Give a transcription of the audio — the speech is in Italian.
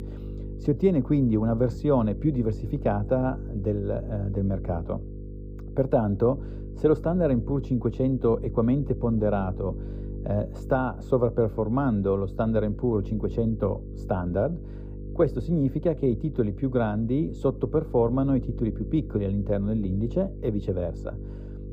Si ottiene quindi una versione più diversificata del, eh, del mercato. Pertanto, se lo standard empure 500 equamente ponderato eh, sta sovraperformando lo standard empure 500 standard, questo significa che i titoli più grandi sottoperformano i titoli più piccoli all'interno dell'indice e viceversa.